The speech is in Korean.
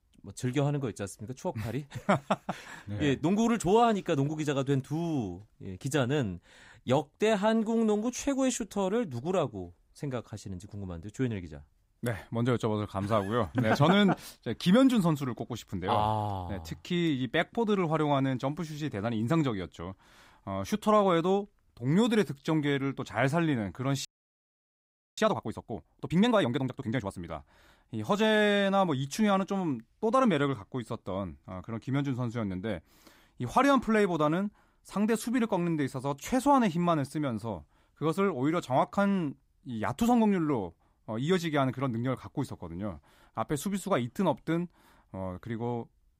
즐겨하는 거 있지 않습니까 추억팔이? 네. 예, 농구를 좋아하니까 농구 기자가 된두 기자는 역대 한국 농구 최고의 슈터를 누구라고 생각하시는지 궁금한데 요 조현일 기자. 네 먼저 여쭤봐서 감사하고요 네 저는 김현준 선수를 꼽고 싶은데요 아... 네, 특히 이 백보드를 활용하는 점프슛이 대단히 인상적이었죠 어, 슈터라고 해도 동료들의 득점계를 또잘 살리는 그런 시야도 갖고 있었고 또 빅맨과의 연계 동작도 굉장히 좋았습니다 이 허재나 뭐 이충희와는 좀또 다른 매력을 갖고 있었던 어, 그런 김현준 선수였는데 이 화려한 플레이보다는 상대 수비를 꺾는 데 있어서 최소한의 힘만을 쓰면서 그것을 오히려 정확한 이 야투 성공률로 어 이어지게 하는 그런 능력을 갖고 있었거든요. 앞에 수비수가 있든 없든 어 그리고